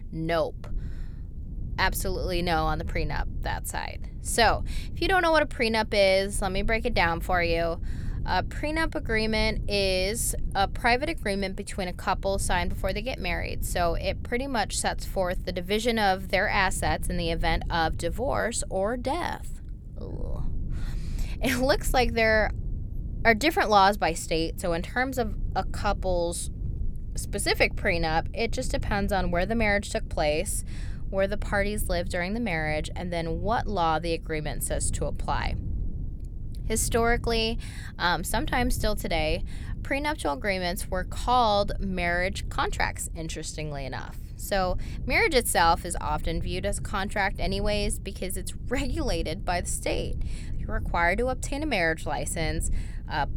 nope. Absolutely no on the prenup, that side. So if you don't know what a prenup is, let me break it down for you. A prenup agreement is a private agreement between a couple signed before they get married. So it pretty much sets forth the division of their assets in the event of divorce or death. Ooh. It looks like there are different laws by state. So, in terms of a couple's specific prenup, it just depends on where the marriage took place, where the parties lived during the marriage, and then what law the agreement says to apply. Historically, um, sometimes still today, prenuptial agreements were called marriage contracts, interestingly enough. So, marriage itself is often viewed as a contract, anyways, because it's regulated by the state. You're required to obtain a marriage license, uh,